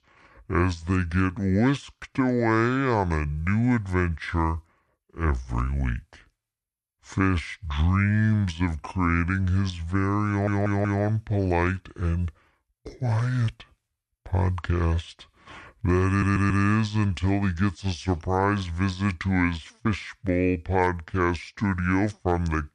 as they get whisked away on a new adventure every week. Fish dreams of creating his very own polite and quiet podcast, that is, until he gets a surprise visit to his fishbowl podcast studio from the